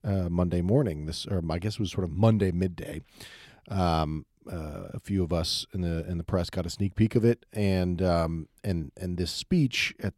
uh, Monday morning. This, or I guess, it was sort of Monday midday. Um, uh, a few of us in the in the press got a sneak peek of it, and um, and and this speech at